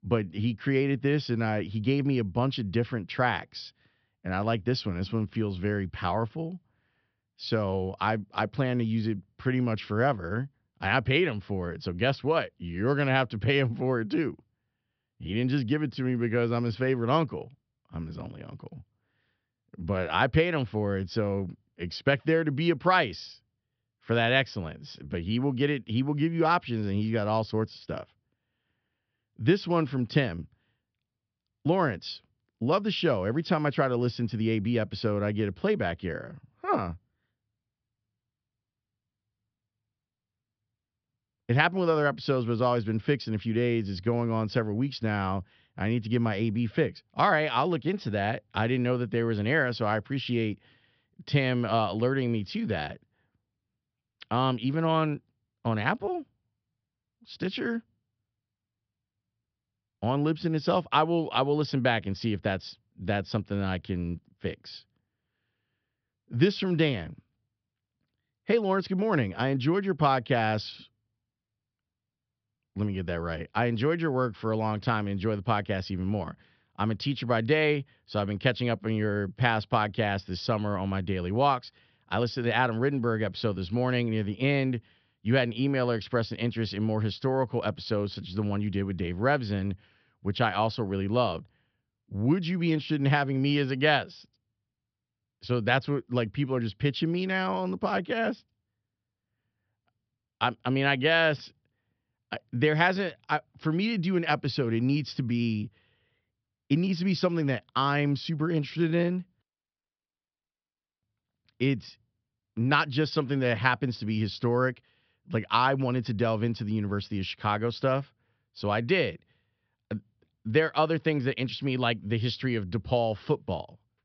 But he created this, and I he gave me a bunch of different tracks, and I like this one. This one feels very powerful, so I I plan to use it pretty much forever. I paid him for it, so guess what? You're gonna have to pay him for it too. He didn't just give it to me because I'm his favorite uncle. I'm his only uncle. But I paid him for it. So expect there to be a price for that excellence. But he will get it. He will give you options and he's got all sorts of stuff. This one from Tim Lawrence, love the show. Every time I try to listen to the AB episode, I get a playback error. Huh. It happened with other episodes, but it's always been fixed in a few days. It's going on several weeks now. I need to get my AB fixed. All right, I'll look into that. I didn't know that there was an error, so I appreciate Tim uh, alerting me to that. Um, even on on Apple, Stitcher, on Libsyn itself, I will I will listen back and see if that's that's something that I can fix. This from Dan. Hey Lawrence, good morning. I enjoyed your podcast let me get that right i enjoyed your work for a long time and enjoy the podcast even more i'm a teacher by day so i've been catching up on your past podcast this summer on my daily walks i listened to the adam rittenberg episode this morning near the end you had an emailer or an interest in more historical episodes such as the one you did with dave revson which i also really loved would you be interested in having me as a guest so that's what like people are just pitching me now on the podcast i, I mean i guess there hasn't for me to do an episode it needs to be it needs to be something that i'm super interested in it's not just something that happens to be historic like i wanted to delve into the university of chicago stuff so i did there are other things that interest me like the history of depaul football